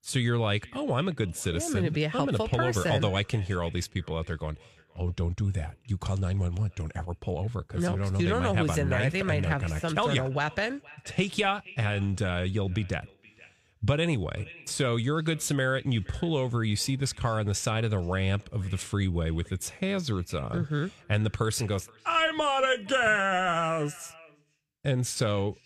So you're like, oh, I'm a good citizen. Yeah, I'm going to be a I'm pull person. Over. Although I can hear all these people out there going, oh, don't do that. You call nine one one. Don't ever pull over because no, you don't know, you they don't might know have who's in there. They might have some sort of you, weapon. Take ya, you, and uh, you'll be dead. But anyway, so you're a good Samaritan. You pull over. You see this car on the side of the ramp of the freeway with its hazards on, mm-hmm. and the person goes, "I'm out of gas." And so